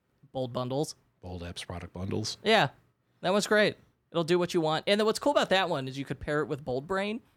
bold bundles bold apps product bundles yeah that one's great it'll do what you want and then what's cool about that one is you could pair it with bold brain